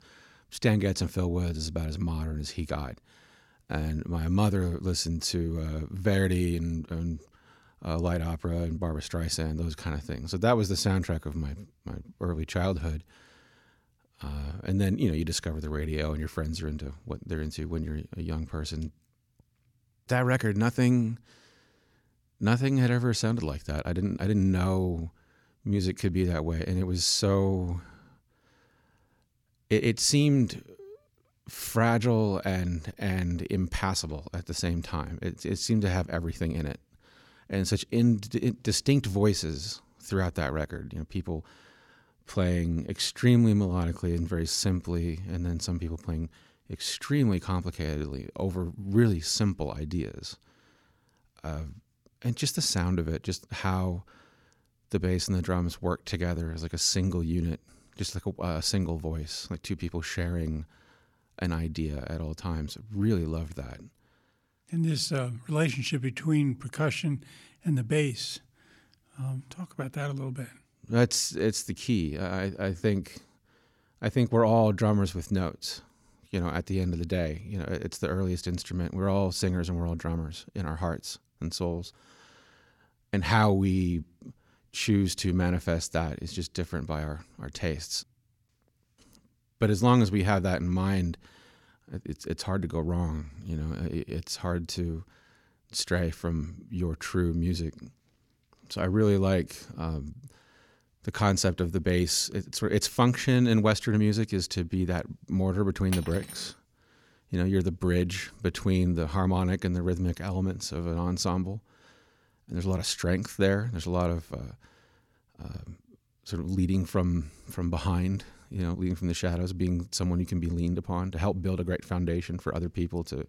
Stan Getz and Phil Woods is about as modern as he got. And my mother listened to uh Verdi and, and uh light opera and Barbra Streisand, those kind of things. So that was the soundtrack of my, my early childhood. Uh and then, you know, you discover the radio and your friends are into what they're into when you're a young person. That record nothing nothing had ever sounded like that. I didn't I didn't know music could be that way and it was so it, it seemed fragile and and impassable at the same time it, it seemed to have everything in it and such ind- distinct voices throughout that record you know people playing extremely melodically and very simply and then some people playing extremely complicatedly over really simple ideas uh, and just the sound of it just how the bass and the drums work together as like a single unit, just like a, a single voice, like two people sharing an idea at all times. really loved that. and this uh, relationship between percussion and the bass, um, talk about that a little bit. that's it's the key. I, I, think, I think we're all drummers with notes, you know, at the end of the day, you know, it's the earliest instrument. we're all singers and we're all drummers in our hearts and souls. and how we, choose to manifest that is just different by our, our tastes but as long as we have that in mind it's, it's hard to go wrong you know it's hard to stray from your true music so i really like um, the concept of the bass it's, its function in western music is to be that mortar between the bricks you know you're the bridge between the harmonic and the rhythmic elements of an ensemble and there's a lot of strength there. There's a lot of uh, uh, sort of leading from from behind, you know, leading from the shadows, being someone you can be leaned upon to help build a great foundation for other people to